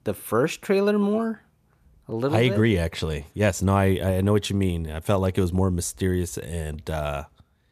the first trailer more a little I bit I agree actually yes no i I know what you mean. I felt like it was more mysterious and uh,